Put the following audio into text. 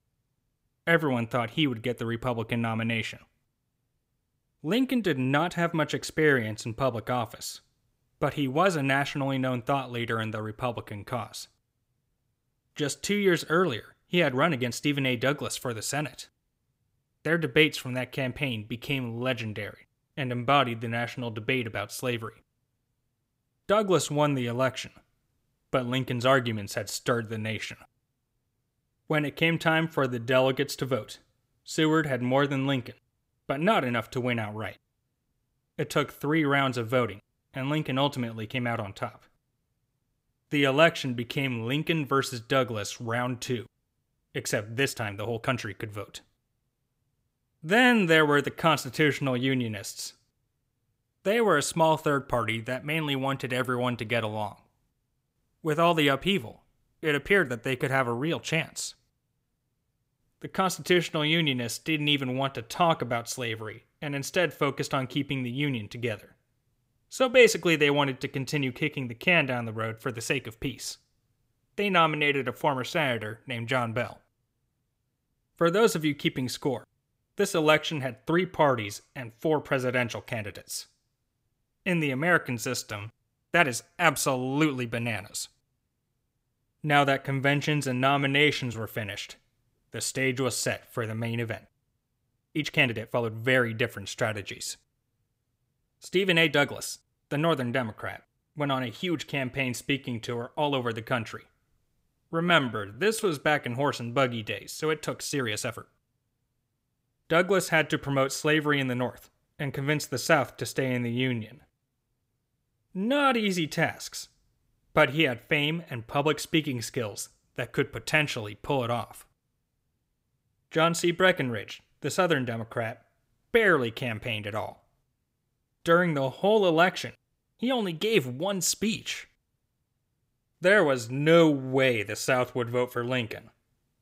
Everyone thought he would get the Republican nomination. Lincoln did not have much experience in public office, but he was a nationally known thought leader in the Republican cause. Just two years earlier, he had run against Stephen A. Douglas for the Senate. Their debates from that campaign became legendary and embodied the national debate about slavery. Douglas won the election, but Lincoln's arguments had stirred the nation. When it came time for the delegates to vote, Seward had more than Lincoln. But not enough to win outright. It took three rounds of voting, and Lincoln ultimately came out on top. The election became Lincoln versus Douglas, round two, except this time the whole country could vote. Then there were the Constitutional Unionists. They were a small third party that mainly wanted everyone to get along. With all the upheaval, it appeared that they could have a real chance. The constitutional unionists didn't even want to talk about slavery and instead focused on keeping the union together. So basically, they wanted to continue kicking the can down the road for the sake of peace. They nominated a former senator named John Bell. For those of you keeping score, this election had three parties and four presidential candidates. In the American system, that is absolutely bananas. Now that conventions and nominations were finished, the stage was set for the main event. Each candidate followed very different strategies. Stephen A. Douglas, the Northern Democrat, went on a huge campaign speaking tour all over the country. Remember, this was back in horse and buggy days, so it took serious effort. Douglas had to promote slavery in the North and convince the South to stay in the Union. Not easy tasks, but he had fame and public speaking skills that could potentially pull it off. John C. Breckinridge, the Southern Democrat, barely campaigned at all. During the whole election, he only gave one speech. There was no way the South would vote for Lincoln,